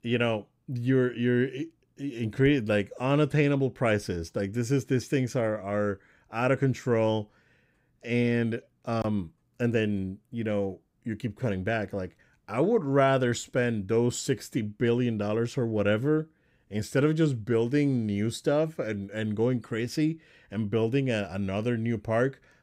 you know, you're you're in, in create, like unattainable prices, like this is these things are are out of control, and um and then you know you keep cutting back like. I would rather spend those $60 billion or whatever instead of just building new stuff and, and going crazy and building a, another new park.